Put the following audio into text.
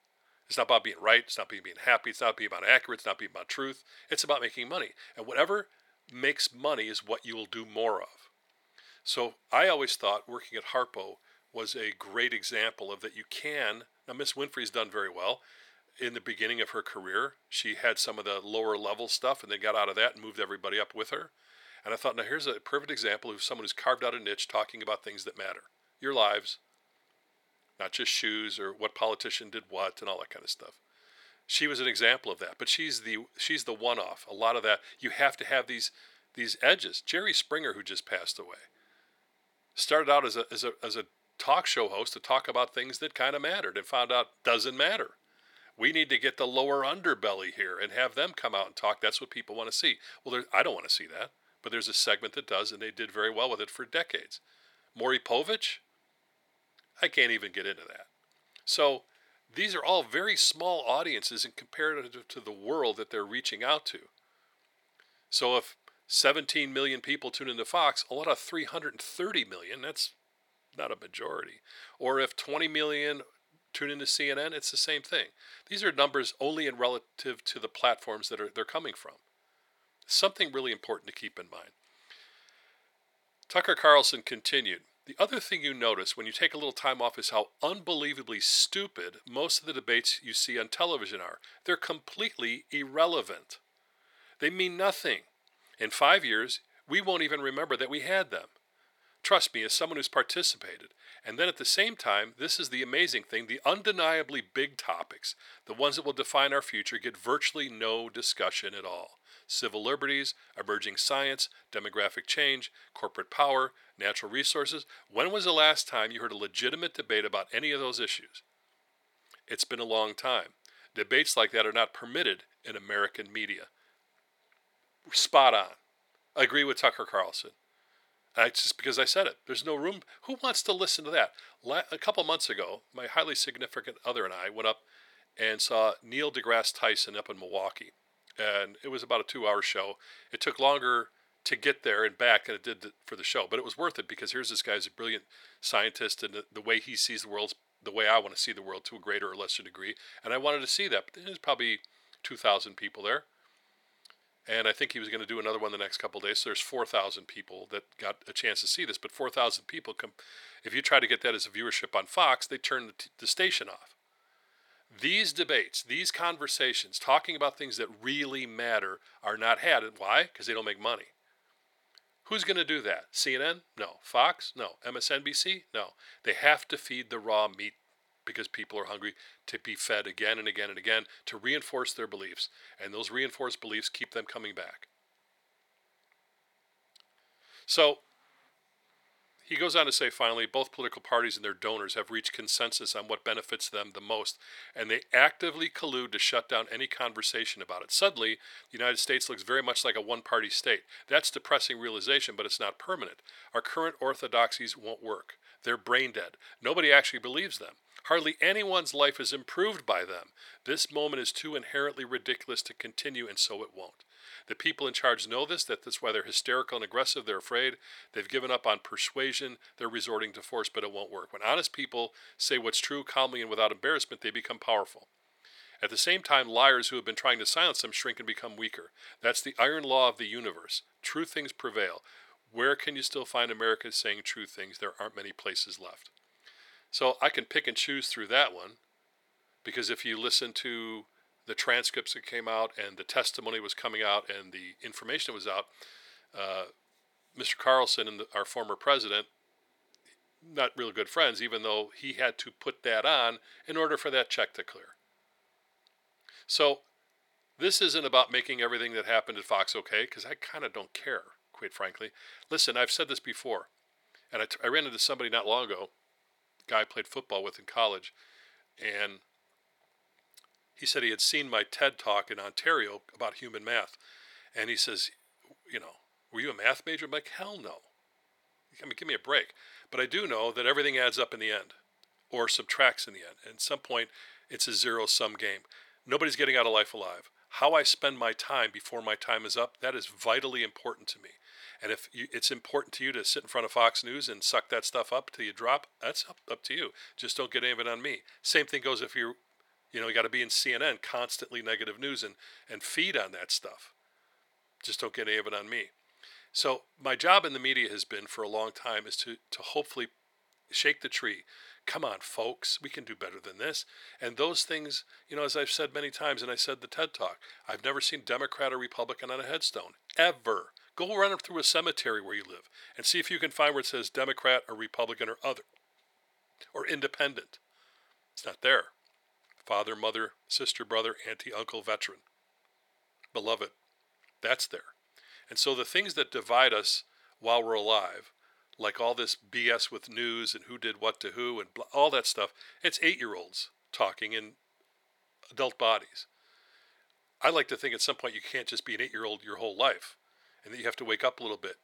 it's not about being right it's not about being, being happy it's not being about being accurate it's not being about truth it's about making money and whatever makes money is what you will do more of so i always thought working at harpo was a great example of that you can now ms winfrey's done very well in the beginning of her career she had some of the lower level stuff and they got out of that and moved everybody up with her and i thought now here's a perfect example of someone who's carved out a niche talking about things that matter your lives not just shoes or what politician did what and all that kind of stuff. She was an example of that, but she's the she's the one-off. A lot of that you have to have these these edges. Jerry Springer, who just passed away, started out as a as a, as a talk show host to talk about things that kind of mattered and found out doesn't matter. We need to get the lower underbelly here and have them come out and talk. That's what people want to see. Well, there, I don't want to see that, but there's a segment that does, and they did very well with it for decades. Mori Povich. I can't even get into that. So these are all very small audiences in comparative to the world that they're reaching out to. So if 17 million people tune into Fox, a lot of 330 million—that's not a majority. Or if 20 million tune into CNN, it's the same thing. These are numbers only in relative to the platforms that are, they're coming from. Something really important to keep in mind. Tucker Carlson continued. The other thing you notice when you take a little time off is how unbelievably stupid most of the debates you see on television are. They're completely irrelevant. They mean nothing. In five years, we won't even remember that we had them. Trust me, as someone who's participated. And then at the same time, this is the amazing thing the undeniably big topics, the ones that will define our future, get virtually no discussion at all. Civil liberties, emerging science, demographic change, corporate power, natural resources. When was the last time you heard a legitimate debate about any of those issues? It's been a long time. Debates like that are not permitted in American media. Spot on. I agree with Tucker Carlson. It's just because I said it. There's no room. Who wants to listen to that? A couple months ago, my highly significant other and I went up and saw Neil deGrasse Tyson up in Milwaukee. And it was about a two-hour show. It took longer to get there and back than it did for the show, but it was worth it because here's this guy's a brilliant scientist, and the, the way he sees the world's the way I want to see the world to a greater or lesser degree. And I wanted to see that. There's probably two thousand people there, and I think he was going to do another one the next couple of days. So there's four thousand people that got a chance to see this. But four thousand people come. If you try to get that as a viewership on Fox, they turn the, t- the station off. These debates, these conversations, talking about things that really matter, are not had. Why? Because they don't make money. Who's going to do that? CNN? No. Fox? No. MSNBC? No. They have to feed the raw meat because people are hungry to be fed again and again and again to reinforce their beliefs. And those reinforced beliefs keep them coming back. So. He goes on to say finally, both political parties and their donors have reached consensus on what benefits them the most, and they actively collude to shut down any conversation about it. Suddenly, the United States looks very much like a one party state. That's depressing realization, but it's not permanent. Our current orthodoxies won't work. They're brain dead. Nobody actually believes them. Hardly anyone's life is improved by them. This moment is too inherently ridiculous to continue, and so it won't. The people in charge know this, that that's why they're hysterical and aggressive, they're afraid, they've given up on persuasion, they're resorting to force, but it won't work. When honest people say what's true calmly and without embarrassment, they become powerful. At the same time, liars who have been trying to silence them shrink and become weaker. That's the iron law of the universe. True things prevail. Where can you still find America saying true things? There aren't many places left. So I can pick and choose through that one, because if you listen to the transcripts that came out, and the testimony was coming out, and the information that was out. Uh, Mr. Carlson and the, our former president—not really good friends, even though he had to put that on in order for that check to clear. So, this isn't about making everything that happened at Fox okay, because I kind of don't care, quite frankly. Listen, I've said this before, and I, t- I ran into somebody not long ago, a guy I played football with in college, and. He said he had seen my TED talk in Ontario about human math. And he says, You know, were you a math major? I'm like, Hell no. I mean, give me a break. But I do know that everything adds up in the end or subtracts in the end. And at some point, it's a zero sum game. Nobody's getting out of life alive. How I spend my time before my time is up, that is vitally important to me. And if you, it's important to you to sit in front of Fox News and suck that stuff up till you drop, that's up, up to you. Just don't get any of it on me. Same thing goes if you're. You know, you got to be in CNN constantly negative news and and feed on that stuff. Just don't get any of it on me. So, my job in the media has been for a long time is to, to hopefully shake the tree. Come on, folks, we can do better than this. And those things, you know, as I've said many times, and I said the TED talk, I've never seen Democrat or Republican on a headstone ever. Go run up through a cemetery where you live and see if you can find where it says Democrat or Republican or other or independent. It's not there. Father, mother, sister, brother, auntie, uncle, veteran. Beloved, that's there. And so the things that divide us while we're alive, like all this BS with news and who did what to who and bl- all that stuff, it's eight year olds talking in adult bodies. I like to think at some point you can't just be an eight year old your whole life and that you have to wake up a little bit